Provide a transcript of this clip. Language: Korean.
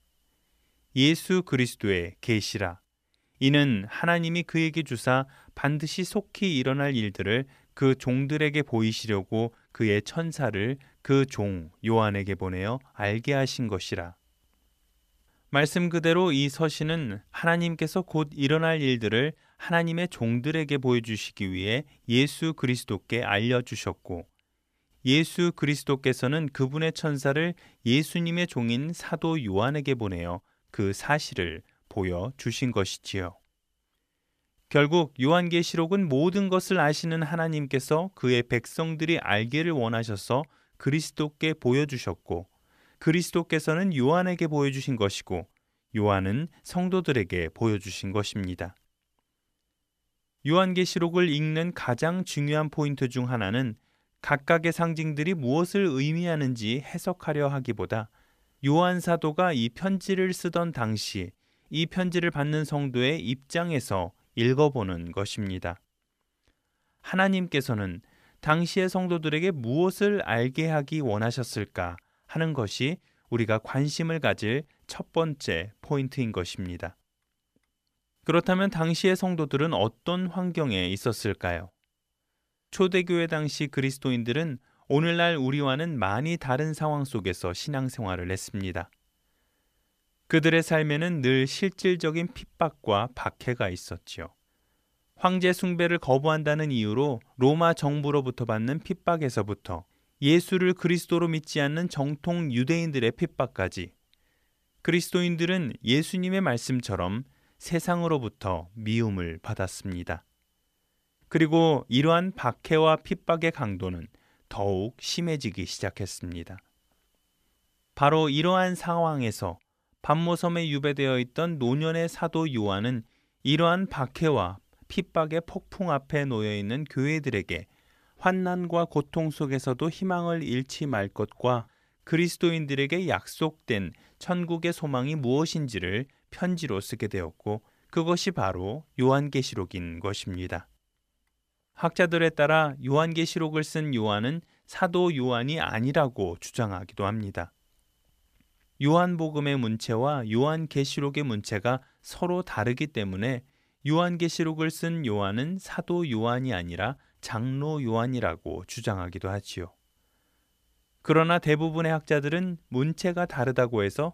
예수 그리스도의 계시라 이는 하나님이 그에게 주사 반드시 속히 일어날 일들을 그 종들에게 보이시려고 그의 천사를 그종 요한에게 보내어 알게 하신 것이라. 말씀 그대로 이 서신은 하나님께서 곧 일어날 일들을 하나님의 종들에게 보여주시기 위해 예수 그리스도께 알려주셨고 예수 그리스도께서는 그분의 천사를 예수님의 종인 사도 요한에게 보내어 그 사실을 보여 주신 것이지요. 결국 요한계시록은 모든 것을 아시는 하나님께서 그의 백성들이 알기를 원하셔서 그리스도께 보여 주셨고 그리스도께서는 요한에게 보여 주신 것이고 요한은 성도들에게 보여 주신 것입니다. 요한계시록을 읽는 가장 중요한 포인트 중 하나는 각각의 상징들이 무엇을 의미하는지 해석하려 하기보다 요한 사도가 이 편지를 쓰던 당시 이 편지를 받는 성도의 입장에서 읽어보는 것입니다. 하나님께서는 당시의 성도들에게 무엇을 알게 하기 원하셨을까 하는 것이 우리가 관심을 가질 첫 번째 포인트인 것입니다. 그렇다면 당시의 성도들은 어떤 환경에 있었을까요? 초대교회 당시 그리스도인들은 오늘날 우리와는 많이 다른 상황 속에서 신앙생활을 했습니다. 그들의 삶에는 늘 실질적인 핍박과 박해가 있었지요. 황제 숭배를 거부한다는 이유로 로마 정부로부터 받는 핍박에서부터 예수를 그리스도로 믿지 않는 정통 유대인들의 핍박까지 그리스도인들은 예수님의 말씀처럼 세상으로부터 미움을 받았습니다. 그리고 이러한 박해와 핍박의 강도는 더욱 심해지기 시작했습니다. 바로 이러한 상황에서 밤모섬에 유배되어 있던 노년의 사도 요한은 이러한 박해와 핍박의 폭풍 앞에 놓여 있는 교회들에게 환난과 고통 속에서도 희망을 잃지 말 것과 그리스도인들에게 약속된 천국의 소망이 무엇인지를 편지로 쓰게 되었고 그것이 바로 요한계시록인 것입니다. 학자들에 따라 요한계시록을 쓴 요한은 사도 요한이 아니라고 주장하기도 합니다. 요한복음의 문체와 요한계시록의 문체가 서로 다르기 때문에 요한계시록을 쓴 요한은 사도 요한이 아니라 장로 요한이라고 주장하기도 하지요. 그러나 대부분의 학자들은 문체가 다르다고 해서